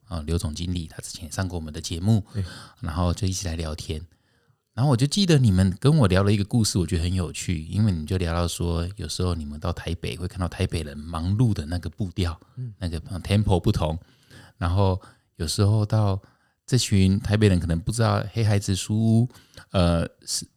啊刘总经理，他之前也上过我们的节目，然后就一起来聊天。然后我就记得你们跟我聊了一个故事，我觉得很有趣，因为你就聊到说，有时候你们到台北会看到台北人忙碌的那个步调，嗯、那个 t e m p e 不同。然后有时候到这群台北人可能不知道黑孩子书屋呃是